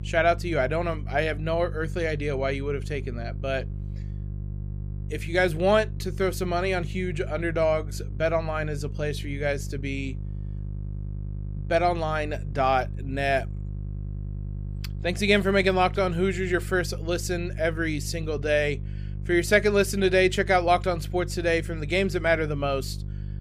shout out to you i don't i have no earthly idea why you would have taken that but if you guys want to throw some money on huge underdogs, BetOnline is a place for you guys to be. BetOnline.net. Thanks again for making Locked On Hoosiers your first listen every single day. For your second listen today, check out Locked On Sports Today from the games that matter the most